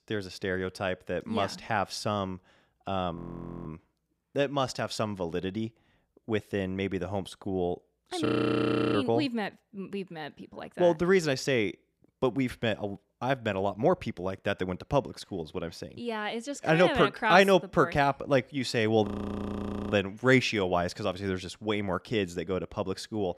there's a stereotype that must yeah. have some um that must have some validity within maybe the homeschool I circle mean, we've met we've met people like well, that well the reason i say but we've met a I've met a lot more people like that that went to public school. Is what I'm saying. Yeah, it's just kind I know of per I know per board. cap. Like you say, well then ratio wise, because obviously there's just way more kids that go to public school,